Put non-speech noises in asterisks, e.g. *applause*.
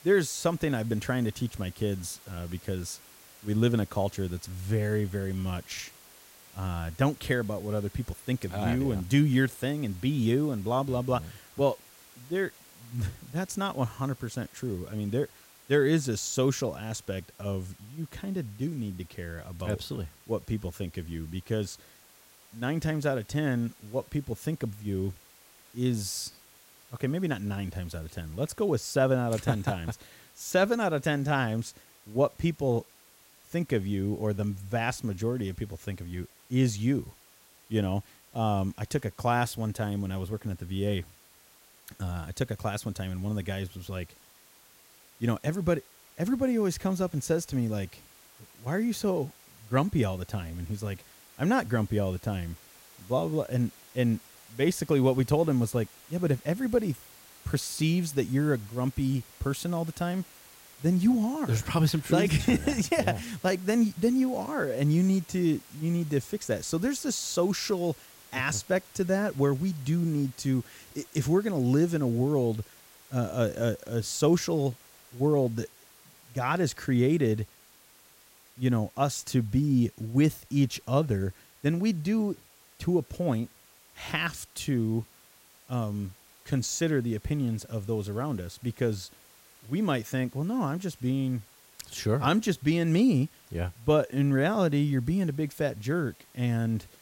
there's something I've been trying to teach my kids uh, because we live in a culture that's very, very much uh, don't care about what other people think of uh, you yeah. and do your thing and be you and blah blah blah yeah. well there that's not 100% true i mean there there is a social aspect of you kind of do need to care about Absolutely. what people think of you because 9 times out of 10 what people think of you is okay maybe not 9 times out of 10 let's go with 7 out of 10 *laughs* times 7 out of 10 times what people think of you or the vast majority of people think of you is you, you know? Um, I took a class one time when I was working at the VA. Uh, I took a class one time and one of the guys was like, you know, everybody, everybody always comes up and says to me, like, why are you so grumpy all the time? And he's like, I'm not grumpy all the time. Blah, blah. blah. And, and basically what we told him was like, yeah, but if everybody perceives that you're a grumpy person all the time, then you are there's probably some like to that. *laughs* yeah. yeah like then you then you are and you need to you need to fix that so there's this social aspect to that where we do need to if we're going to live in a world uh, a, a, a social world that god has created you know us to be with each other then we do to a point have to um consider the opinions of those around us because we might think, well, no, I'm just being sure. I'm just being me. Yeah. But in reality, you're being a big fat jerk and